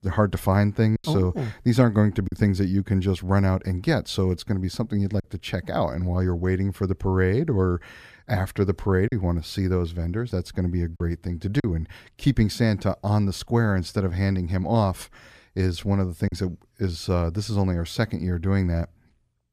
they hard to find things so okay. these aren't going to be things that you can just run out and get so it's going to be something you'd like to check out and while you're waiting for the parade or after the parade you want to see those vendors that's going to be a great thing to do and keeping santa on the square instead of handing him off is one of the things that is uh, this is only our second year doing that